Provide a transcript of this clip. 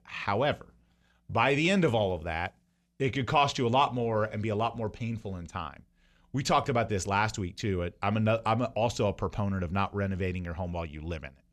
However, by the end of all of that, it could cost you a lot more and be a lot more painful in time. We talked about this last week too. I'm a, I'm also a proponent of not renovating your home while you live in it.